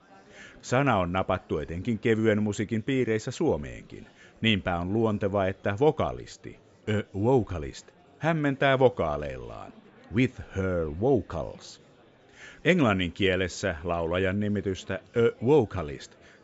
Sana on napattu etenkin kevyen musiikin piireissä Suomeenkin. Niinpä on luonteva, että vokaalisti, a vocalist, hämmentää vokaaleillaan. With her vocals. Englannin kielessä laulajan nimitystä a vocalist